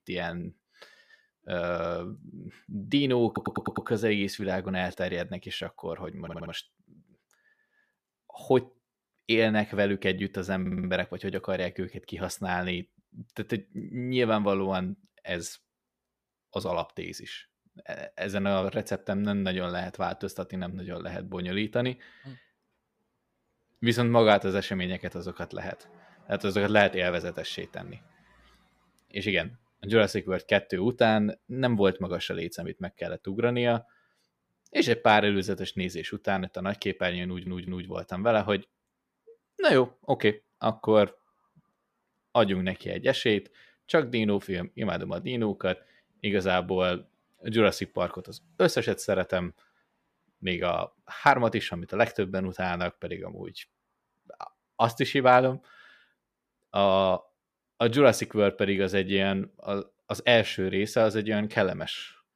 ilyen dinók az egész világon elterjednek, és akkor, hogy most hogy élnek velük együtt az emberek, vagy hogy akarják őket kihasználni. Tehát te nyilvánvalóan ez az alaptézis. Ezen a receptem nem nagyon lehet változtatni, nem nagyon lehet bonyolítani. Viszont magát az eseményeket azokat lehet. Tehát azokat lehet élvezetessé tenni. És igen, a Jurassic World 2 után nem volt magas a lécem, amit meg kellett ugrania. És egy pár előzetes nézés után itt a nagy úgy voltam vele, hogy: Na jó, oké, okay, akkor adjunk neki egy esélyt, csak dinófilm, imádom a dinókat, igazából a Jurassic Parkot az összeset szeretem, még a hármat is, amit a legtöbben utálnak, pedig amúgy azt is híválom. A, a Jurassic World pedig az egy ilyen. A, az első része az egy olyan kellemes